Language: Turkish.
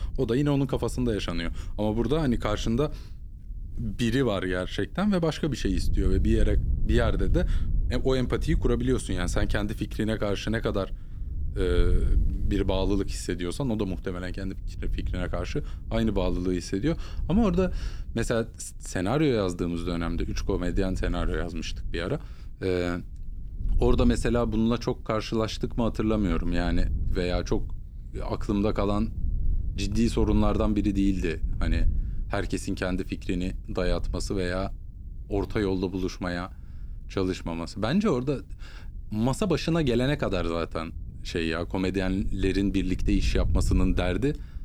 O da yine onun kafasında yaşanıyor. Ama burada hani karşında biri var gerçekten ve başka bir şey istiyor ve bir yere bir yerde de o empatiyi kurabiliyorsun yani sen kendi fikrine karşı ne kadar e, bir bağlılık hissediyorsan o da muhtemelen kendi fikrine karşı aynı bağlılığı hissediyor. Ama orada mesela senaryo yazdığımız dönemde 3 komedyen senaryo yazmıştık bir ara. Eee Orada mesela bununla çok karşılaştık mı hatırlamıyorum yani veya çok aklımda kalan ciddi sorunlardan biri değildi. Hani herkesin kendi fikrini dayatması veya orta yolda buluşmaya çalışmaması. Bence orada masa başına gelene kadar zaten şey ya komedyenlerin birlikte iş yapmasının derdi